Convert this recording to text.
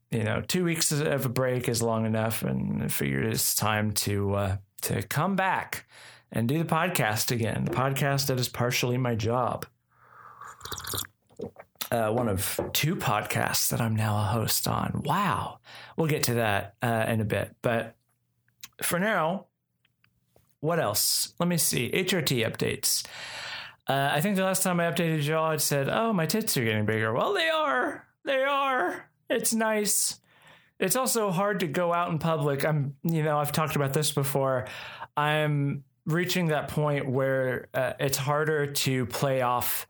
you know 2 weeks of a break is long enough and I figured it's time to uh, to come back and do the podcast again—the podcast that is partially my job, uh, one of two podcasts that I'm now a host on. Wow, we'll get to that uh, in a bit, but for now, what else? Let me see. HRT updates. Uh, I think the last time I updated you, all it said, "Oh, my tits are getting bigger." Well, they are. They are. It's nice. It's also hard to go out in public. I'm. You know, I've talked about this before. I'm. Reaching that point where uh, it's harder to play off